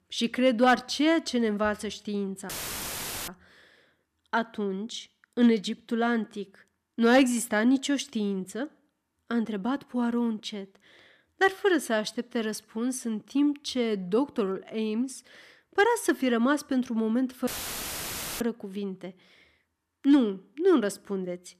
și cred doar ceea ce ne învață știința. Atunci, în Egiptul Antic, nu a existat nicio știință? A întrebat Poirot încet, dar fără să aștepte răspuns în timp ce doctorul Ames părea să fi rămas pentru un moment fără cuvinte. Nu, nu răspundeți,